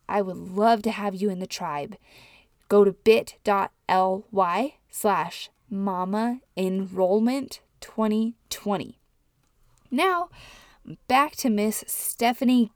i would love to have you in the tribe go to bit.ly slash mama enrollment 2020 now Back to Miss Stephanie